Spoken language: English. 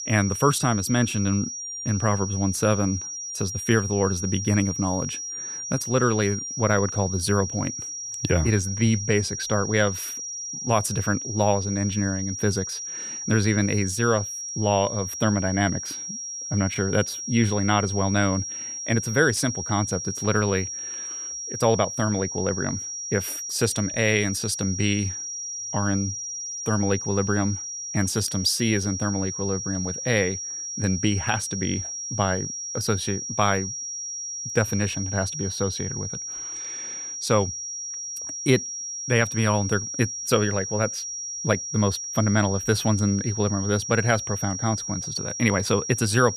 and the first time it's mentioned in in Proverbs one seven it says, "The fear of the Lord is the beginning of knowledge." That's literally what I would call the zero point. Yeah, it is the basic start. We have lots of different laws in engineering and physics. And there's even a zero th- law of thermodynamics. I'm not sure that's usually not as well known, and it's a very simple concept. It's literally, it's all about thermal equilibrium. If system A and system B are in thermal equilibrium and system c is in thermal equilibrium with a then b has to be by associate by definition it has to be associated with it so it they have to be all in their so you're like well that's like the most fundamental if this one's in equilibrium with this but it has profound consequences to that anyway so it's a zero